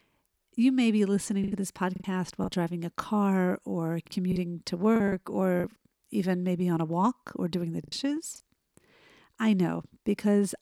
You may be listening to this podcast while driving a car or commuting to work or even maybe on a walk or doing the dishes. I know because